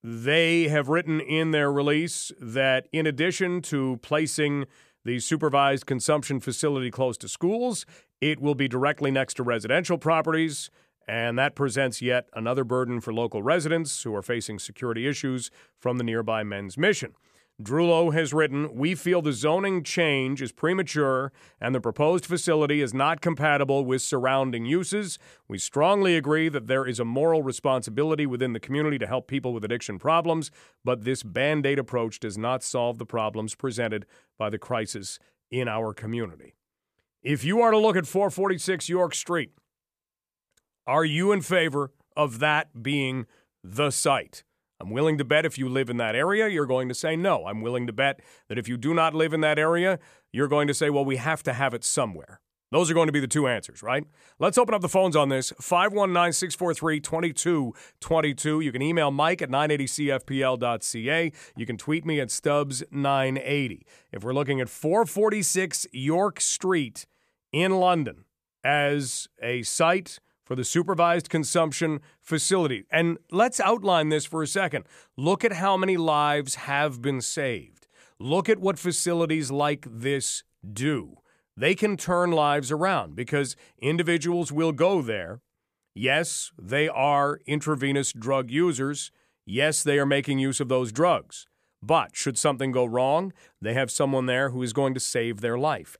they have written in their release that in addition to placing the supervised consumption facility close to schools, it will be directly next to residential properties. And that presents yet another burden for local residents who are facing security issues from the nearby men's mission. Drulo has written We feel the zoning change is premature and the proposed facility is not compatible with surrounding uses. We strongly agree that there is a moral responsibility within the community to help people with addiction problems, but this band aid approach does not solve the problems presented by the crisis in our community. If you are to look at 446 York Street, are you in favor of that being the site? I'm willing to bet if you live in that area, you're going to say no. I'm willing to bet that if you do not live in that area, you're going to say, well, we have to have it somewhere. Those are going to be the two answers, right? Let's open up the phones on this. 519-643-2222. You can email Mike at 980cfpl.ca. You can tweet me at Stubbs980. If we're looking at 446 York Street in London as a site... For the supervised consumption facility. And let's outline this for a second. Look at how many lives have been saved. Look at what facilities like this do. They can turn lives around because individuals will go there. Yes, they are intravenous drug users. Yes, they are making use of those drugs. But should something go wrong, they have someone there who is going to save their life.